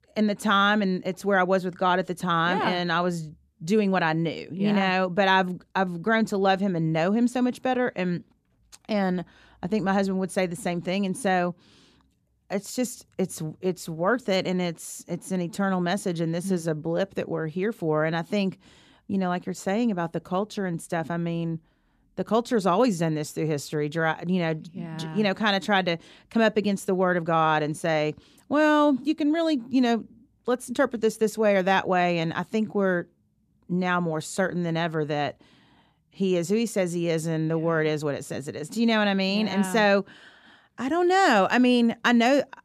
in the time and it's where I was with God at the time yeah. and I was doing what i knew you yeah. know but i've i've grown to love him and know him so much better and and i think my husband would say the same thing and so it's just it's it's worth it and it's it's an eternal message and this is a blip that we're here for and i think you know like you're saying about the culture and stuff i mean the culture's always done this through history you know yeah. you know kind of tried to come up against the word of god and say well you can really you know let's interpret this this way or that way and i think we're now, more certain than ever that he is who he says he is, and the yeah. word is what it says it is. Do you know what I mean? Yeah. And so, I don't know. I mean, I know